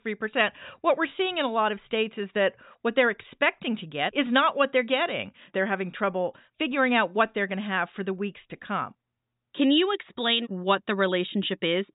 83%. What we're seeing in a lot of states is that what they're expecting to get is not what they're getting. They're having trouble figuring out what they're going to have for the weeks to come. Can you explain what the relationship is